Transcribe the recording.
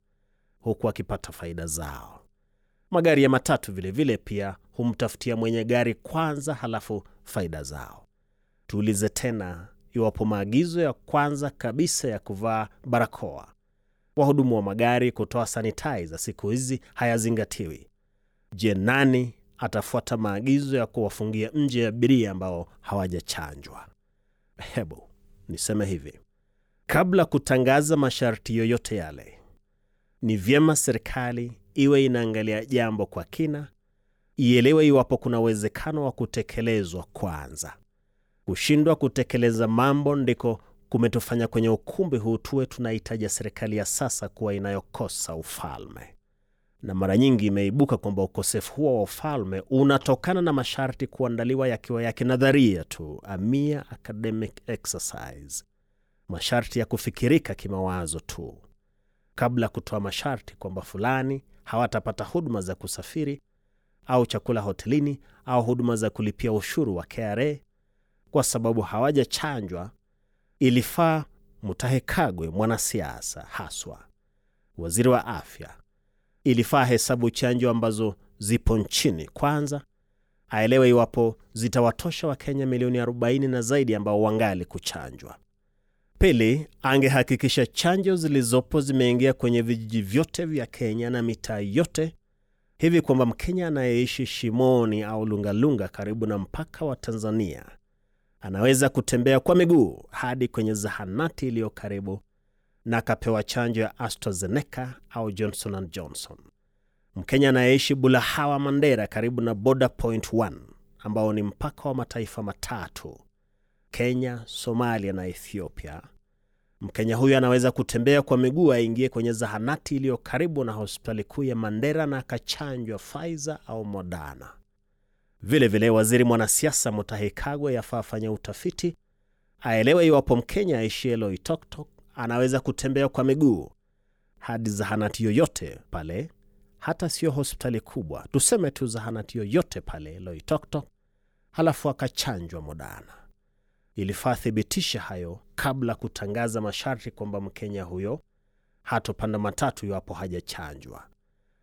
huku wakipata faida zao magari ya matatu vilevile vile pia humtafutia mwenye gari kwanza halafu faida zao tuulize tena iwapo maagizo ya kwanza kabisa ya kuvaa barakoa wahudumu wa magari kutoa sanitai siku hizi hayazingatiwi je nani atafuata maagizo ya kuwafungia mje ya abiria ambao hawajachanjwa hebu niseme hivi kabla kutangaza masharti yoyote yale ni vyema serikali iwe inaangalia jambo kwa kina ielewe iwapo kuna uwezekano wa kutekelezwa kwanza kushindwa kutekeleza mambo ndiko kumetufanya kwenye ukumbi huu tuwe tunahitaja serikali ya sasa kuwa inayokosa ufalme na mara nyingi imeibuka kwamba ukosefu huo wa ufalme unatokana na masharti kuandaliwa ya yakiwa yakinadharia tu amia academic exercise masharti ya kufikirika kimawazo tu kabla ya kutoa masharti kwamba fulani hawatapata huduma za kusafiri au chakula hotelini au huduma za kulipia ushuru wa kre kwa sababu hawajachanjwa ilifaa mutahekagwe mwanasiasa haswa waziri wa afya ilifaa hesabu chanjo ambazo zipo nchini kwanza aelewe iwapo zitawatosha wakenya milioni 4 na zaidi ambao wangali kuchanjwa pili angehakikisha chanjo zilizopo zimeingia kwenye vijiji vyote vya kenya na mitaa yote hivi kwamba mkenya anayeishi shimoni au lungalunga karibu na mpaka wa tanzania anaweza kutembea kwa miguu hadi kwenye zahanati iliyo karibu na akapewa chanjo ya astrazeneca au johnson and johnson mkenya anayeishi bulahawa mandera karibu na borda1 ambao ni mpaka wa mataifa matatu kenya somalia na ethiopia mkenya huyo anaweza kutembea kwa miguu aingie kwenye zahanati iliyo karibu na hospitali kuu ya mandera na akachanjwa faiza au modana vilevile vile, waziri mwanasiasa motahekagwe yafaafanya utafiti aelewe iwapo mkenya aishiye toktok anaweza kutembea kwa miguu hadi zahanati yoyote pale hata siyo hospitali kubwa tuseme tu zahanati yoyote pale loi toktok halafu akachanjwa modana ilifaathibitisha hayo kabla kutangaza masharti kwamba mkenya huyo hata upande matatu iwapo hajachanjwa